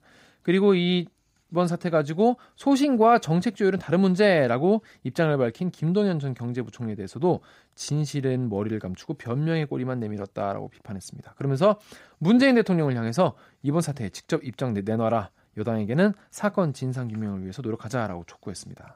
그리고 이 이번 사태 가지고 소신과 정책조율은 다른 문제라고 입장을 밝힌 김동연 전 경제부총리에 대해서도 진실은 머리를 감추고 변명의 꼬리만 내밀었다라고 비판했습니다. 그러면서 문재인 대통령을 향해서 이번 사태에 직접 입장내 내놔라. 여당에게는 사건 진상 규명을 위해서 노력하자라고 촉구했습니다.